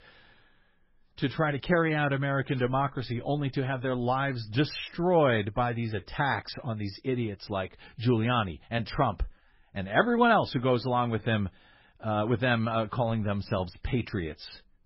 to try to carry out american democracy, only to have their lives destroyed by these attacks on these idiots like giuliani and trump and everyone else who goes along with them, uh, with them uh, calling themselves patriots.